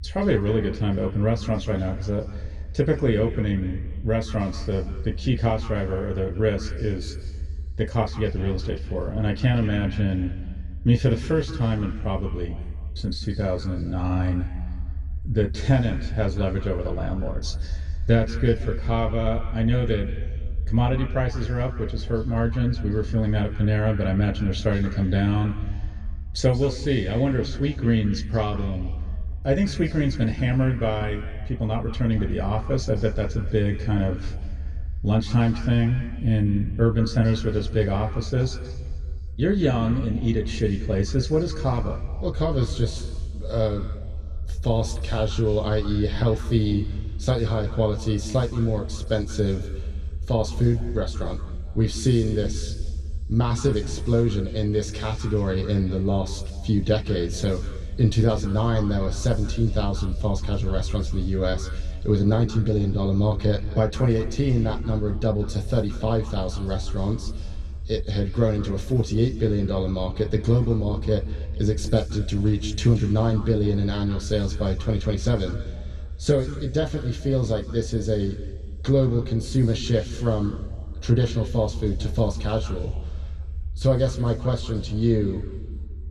It's probably a really good time to open restaurants right now because typically opening restaurants, the, the key cost driver or the risk is the cost you get the real estate for. And I can't imagine. I mean, for the first time in probably since 2009, the tenant has leverage over the landlords. That's good for Kava. I know that commodity prices are up, which has hurt margins. We were feeling that at Panera, but I imagine they're starting to come down. So we'll see. I wonder if Sweet Green's problem. I think Sweet Green's been hammered by people not returning to the office. I bet that's a big kind of lunchtime thing in urban centers where there's big offices. You're young and eat at shitty places. What is Kava? Well, Kava is just a uh, fast casual, i.e., healthy, slightly higher quality, slightly more expensive fast food restaurant. We've seen this massive explosion in this category in the last few decades. So in 2009, there were 17,000 fast casual restaurants in the US, it was a $19 billion market. By 2018, that number had doubled to 35,000 restaurants. It had grown into a $48 billion market. The global market is expected to reach $209 billion in annual sales by 2027. So it, it definitely feels like this is a global consumer shift from traditional fast food to fast casual. So I guess my question to you,